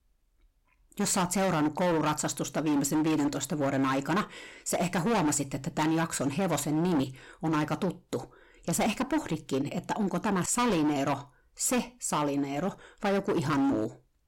Jos saat seurannut kouluratsastusta viimeisen 15 vuoden aikana, sä ehkä huomasit, että tämän jakson hevosen nimi on aika tuttu. Ja sä ehkä pohditkin, että onko tämä salineero se salineero vai joku ihan muu.